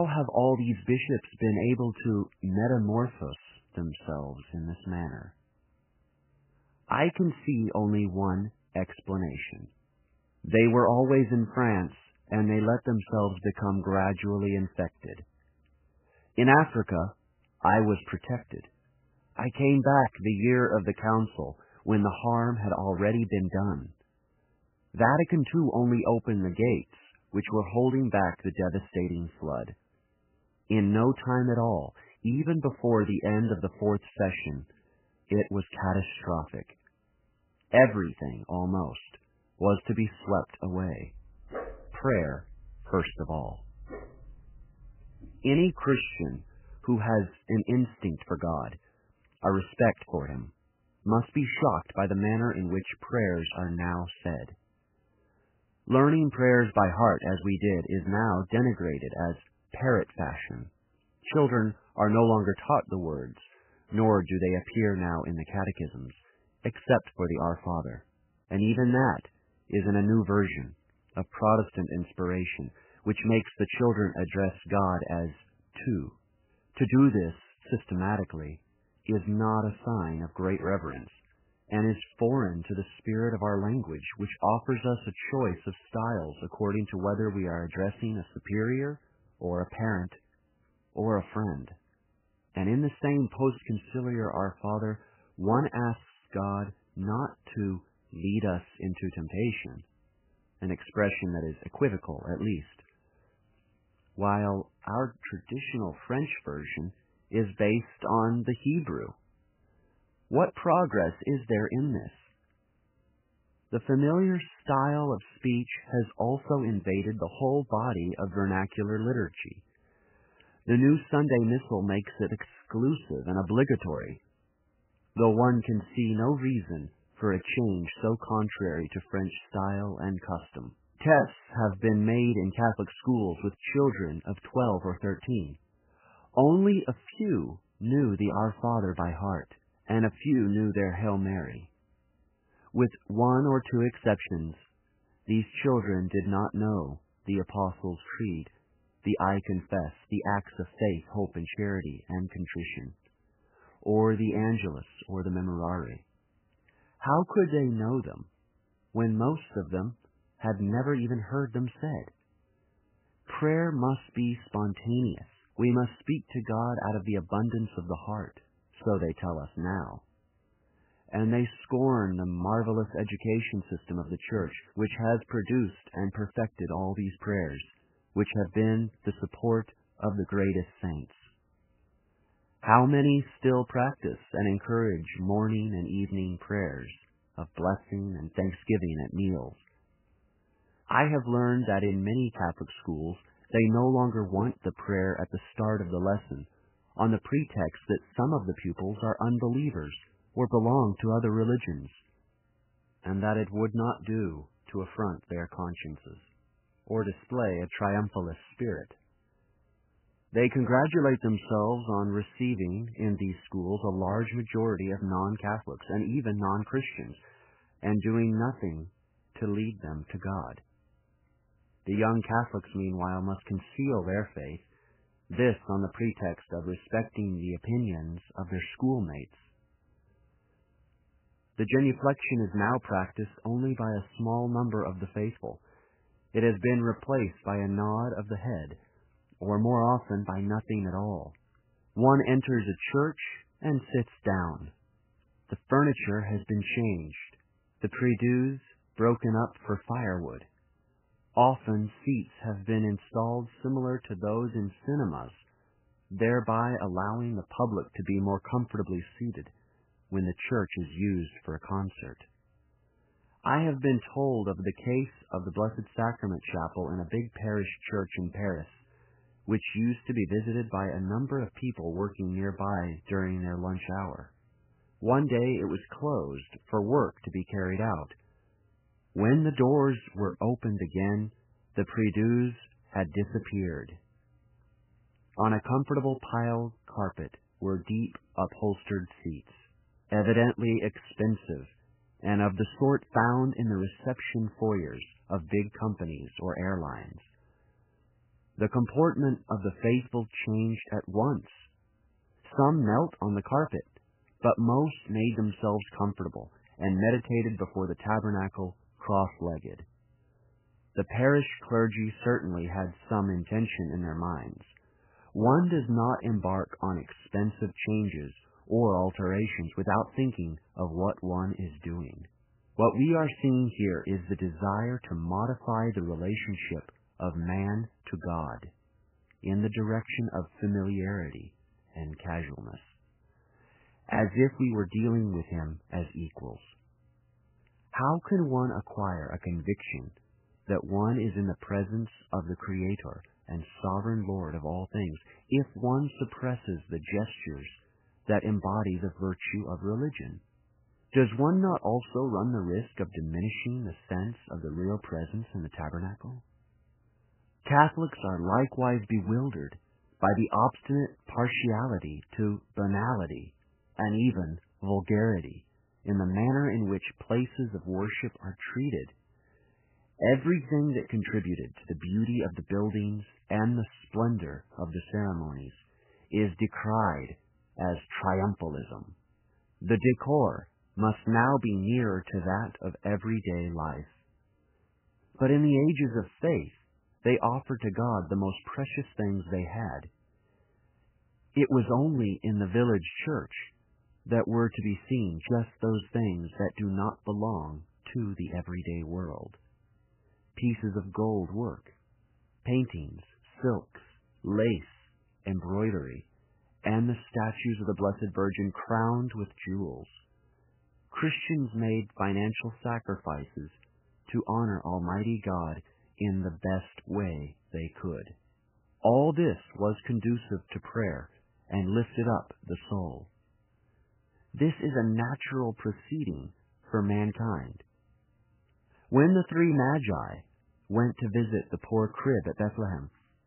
have all these bishops been able to metamorphose themselves in this manner? I can see only one explanation. They were always in France, and they let themselves become gradually infected. In Africa, I was protected. I came back the year of the Council when the harm had already been done. Vatican II only opened the gates. Which were holding back the devastating flood. In no time at all, even before the end of the fourth session, it was catastrophic. Everything, almost, was to be swept away. Prayer first of all. Any Christian who has an instinct for God, a respect for Him, must be shocked by the manner in which prayers are now said. Learning prayers by heart, as we did, is now denigrated as parrot fashion. Children are no longer taught the words, nor do they appear now in the catechisms, except for the Our Father, and even that is in a new version, of Protestant inspiration, which makes the children address God as Two. To do this systematically is not a sign of great reverence and is foreign to the spirit of our language which offers us a choice of styles according to whether we are addressing a superior or a parent or a friend and in the same post-conciliar our father one asks god not to lead us into temptation an expression that is equivocal at least while our traditional french version is based on the hebrew what progress is there in this? The familiar style of speech has also invaded the whole body of vernacular liturgy. The new Sunday Missal makes it exclusive and obligatory, though one can see no reason for a change so contrary to French style and custom. Tests have been made in Catholic schools with children of twelve or thirteen. Only a few knew the Our Father by heart and a few knew their hail mary with one or two exceptions these children did not know the apostles creed the i confess the acts of faith hope and charity and contrition or the angelus or the memorare. how could they know them when most of them had never even heard them said prayer must be spontaneous we must speak to god out of the abundance of the heart. So they tell us now. And they scorn the marvelous education system of the Church, which has produced and perfected all these prayers, which have been the support of the greatest saints. How many still practice and encourage morning and evening prayers of blessing and thanksgiving at meals? I have learned that in many Catholic schools, they no longer want the prayer at the start of the lesson. On the pretext that some of the pupils are unbelievers or belong to other religions, and that it would not do to affront their consciences or display a triumphalist spirit. They congratulate themselves on receiving in these schools a large majority of non Catholics and even non Christians, and doing nothing to lead them to God. The young Catholics, meanwhile, must conceal their faith this on the pretext of respecting the opinions of their schoolmates the genuflection is now practised only by a small number of the faithful it has been replaced by a nod of the head or more often by nothing at all one enters a church and sits down the furniture has been changed the predues broken up for firewood Often seats have been installed similar to those in cinemas, thereby allowing the public to be more comfortably seated when the church is used for a concert. I have been told of the case of the Blessed Sacrament Chapel in a big parish church in Paris, which used to be visited by a number of people working nearby during their lunch hour. One day it was closed for work to be carried out. When the doors were opened again the predues had disappeared on a comfortable pile carpet were deep upholstered seats evidently expensive and of the sort found in the reception foyers of big companies or airlines the comportment of the faithful changed at once some knelt on the carpet but most made themselves comfortable and meditated before the tabernacle Cross legged. The parish clergy certainly had some intention in their minds. One does not embark on expensive changes or alterations without thinking of what one is doing. What we are seeing here is the desire to modify the relationship of man to God in the direction of familiarity and casualness, as if we were dealing with him as equals. How can one acquire a conviction that one is in the presence of the Creator and Sovereign Lord of all things, if one suppresses the gestures that embody the virtue of religion? Does one not also run the risk of diminishing the sense of the real presence in the tabernacle? Catholics are likewise bewildered by the obstinate partiality to banality and even vulgarity. In the manner in which places of worship are treated, everything that contributed to the beauty of the buildings and the splendor of the ceremonies is decried as triumphalism. The decor must now be nearer to that of everyday life. But in the ages of faith, they offered to God the most precious things they had. It was only in the village church. That were to be seen just those things that do not belong to the everyday world. Pieces of gold work, paintings, silks, lace, embroidery, and the statues of the Blessed Virgin crowned with jewels. Christians made financial sacrifices to honor Almighty God in the best way they could. All this was conducive to prayer and lifted up the soul. This is a natural proceeding for mankind. When the three magi went to visit the poor crib at Bethlehem,